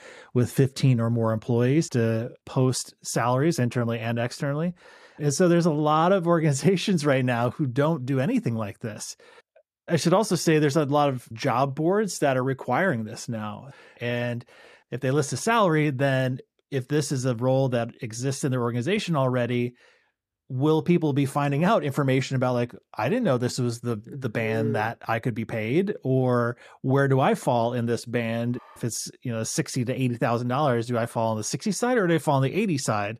with 15 or more employees to post salaries internally and externally. And so there's a lot of organizations right now who don't do anything like this. I should also say there's a lot of job boards that are requiring this now. And if they list a salary, then if this is a role that exists in their organization already, will people be finding out information about like, I didn't know this was the the band that I could be paid? Or where do I fall in this band if it's you know sixty to eighty thousand dollars? Do I fall on the sixty side or do I fall on the eighty side?